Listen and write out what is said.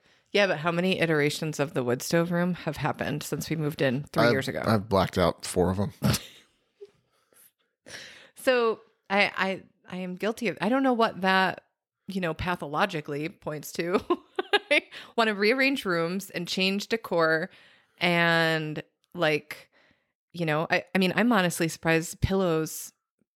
Yeah, but how many iterations of the wood stove room have happened since we moved in three I've, years ago? I've blacked out four of them. so I I I am guilty of I don't know what that you know, pathologically points to want to rearrange rooms and change decor, and like, you know, I—I I mean, I'm honestly surprised pillows,